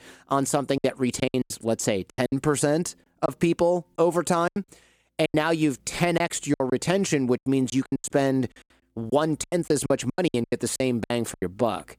on something that retains let's say 10% of people over time and now you've 10x your retention which means you can spend one tenth as much money and get the same bang for your buck,